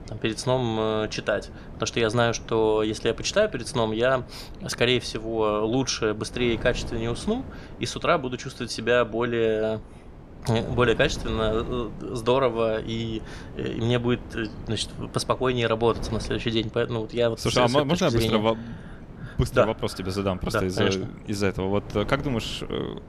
там, перед сном читать, потому что я знаю, что если я почитаю перед сном, я скорее всего лучше, быстрее и качественнее усну, и с утра буду чувствовать себя более более качественно, здорово, и, и мне будет значит поспокойнее работаться на следующий день. Поэтому вот я Слушай, вот. Слушай, а можно быстро. Быстрый да. вопрос тебе задам, просто да, из-за, из-за этого. Вот как